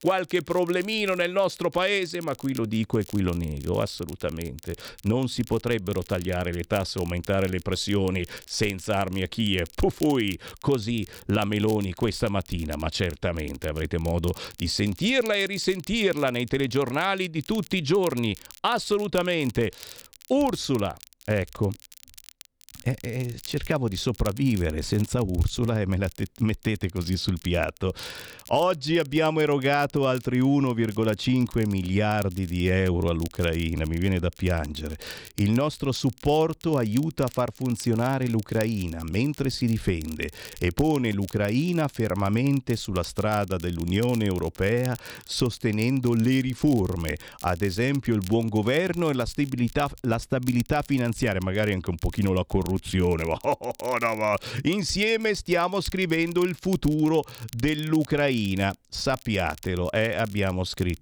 qualche problemino nel nostro paese? Ma qui lo dico e qui lo nego assolutamente. Non si potrebbero tagliare le tasse, aumentare le pressioni senza a chi è pufui così la Meloni questa mattina, ma certamente avrete modo di sentirla e risentirla nei telegiornali di tutti i giorni, assolutamente. Ursula, ecco. Eh, eh, cercavo di sopravvivere senza Ursula e me la te- mettete così sul piatto. Oggi abbiamo erogato altri 1,5 miliardi di euro all'Ucraina, mi viene da piangere. Il nostro supporto aiuta a far funzionare l'Ucraina mentre si difende e pone l'Ucraina fermamente sulla strada dell'Unione Europea sostenendo le riforme, ad esempio il buon governo e la stabilità, la stabilità finanziaria, magari anche un pochino la corruzione. No, no, no. insieme stiamo scrivendo il futuro dell'Ucraina sappiatelo e eh? abbiamo